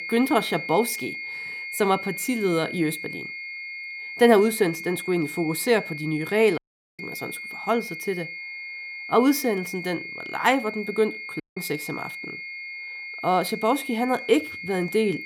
Günther Schabowski, som var partileder i Østberlin. Den her udsendelse, den skulle egentlig fokusere på de nye regler, man sådan skulle forholde sig til det. Og udsendelsen, den var live, hvor den begyndte klokken 6 om aftenen. Og Schabowski, han havde ikke været en del